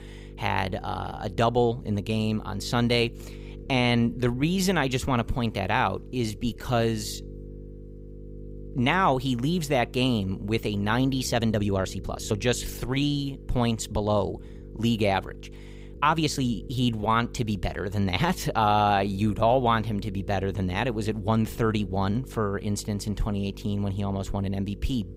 had uh, a double in the game on Sunday. And the reason I just want to point that out is because now he leaves that game with a 97 WRC plus, so just three points below league average. Obviously, he'd want to be better than that. Uh, you'd all want him to be better than that. It was at 131, for instance, in 2018 when he almost won an MVP.